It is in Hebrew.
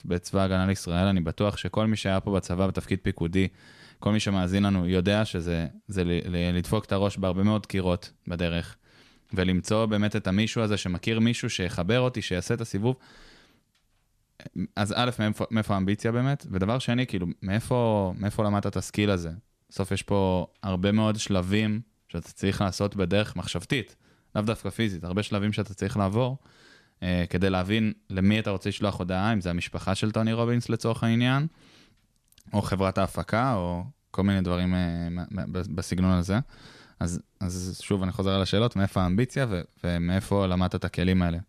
בצבא ההגנה לישראל, אני בטוח שכל מי שהיה פה בצבא בתפקיד פיקודי, כל מי שמאזין לנו, יודע שזה לדפוק ל- את הראש בהרבה בה מאוד קירות בדרך, ולמצוא באמת את המישהו הזה, שמכיר מישהו, שיחבר אותי, שיעשה את הסיבוב. אז א', מאיפה האמביציה באמת? ודבר שני, כאילו, מאיפה למדת את הסכיל הזה? בסוף יש פה הרבה מאוד שלבים שאתה צריך לעשות בדרך מחשבתית, לאו דווקא פיזית, הרבה שלבים שאתה צריך לעבור כדי להבין למי אתה רוצה לשלוח הודעה, אם זה המשפחה של טוני רובינס לצורך העניין, או חברת ההפקה, או כל מיני דברים בסגנון הזה. אז שוב, אני חוזר על השאלות, מאיפה האמביציה ומאיפה למדת את הכלים האלה?